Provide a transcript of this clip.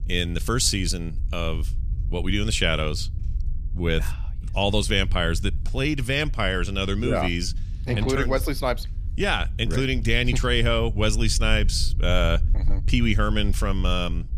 in the first season of What We Do in the Shadows with oh, yes. all those vampires that played vampires in other movies. Yeah. And including turns- Wesley Snipes. Yeah, including right. Danny Trejo, Wesley Snipes, uh, mm-hmm. Pee Wee Herman from. Um,